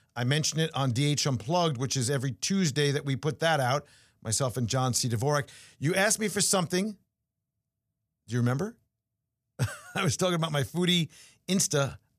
I mentioned it on DH Unplugged, which is every Tuesday that we put that out. Myself and John C. Dvorak, you asked me for something. Do you remember? I was talking about my foodie Insta